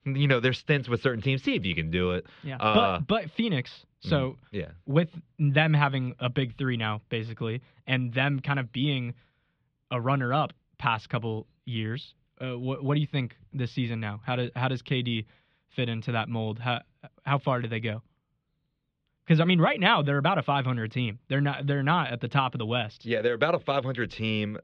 you know, their stints with certain teams. See if you can do it. Yeah. Uh, but but Phoenix. So yeah. with them having a big three now, basically, and them kind of being a runner up past couple years. Uh, what, what do you think this season now? How does how does KD fit into that mold? How how far do they go? because i mean right now they're about a 500 team. They're not they're not at the top of the west. Yeah, they're about a 500 team.